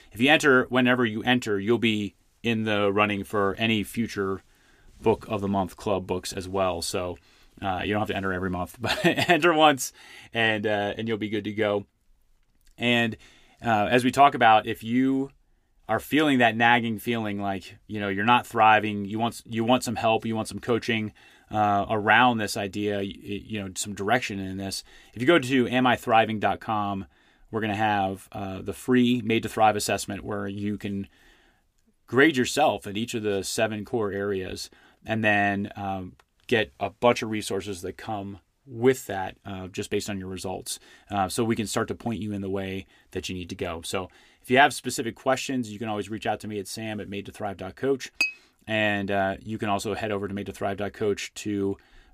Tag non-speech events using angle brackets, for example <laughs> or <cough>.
if you enter whenever you enter you'll be in the running for any future book of the month club books as well so uh, you don't have to enter every month, but <laughs> enter once and, uh, and you'll be good to go. And, uh, as we talk about, if you are feeling that nagging feeling, like, you know, you're not thriving, you want, you want some help. You want some coaching, uh, around this idea, you, you know, some direction in this. If you go to amithriving.com, we're going to have, uh, the free made to thrive assessment where you can grade yourself at each of the seven core areas and then, um, Get a bunch of resources that come with that uh, just based on your results. Uh, so, we can start to point you in the way that you need to go. So, if you have specific questions, you can always reach out to me at Sam at made to And uh, you can also head over to made to to uh,